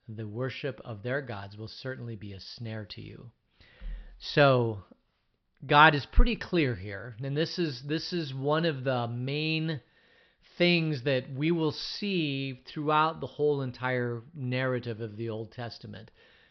the worship of their gods will certainly be a snare to you so god is pretty clear here and this is this is one of the main Things that we will see throughout the whole entire narrative of the Old Testament.